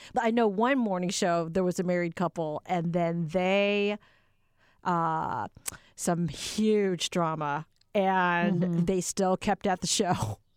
I know one morning show there was a married couple and then they uh some huge drama and mm-hmm. they still kept at the show.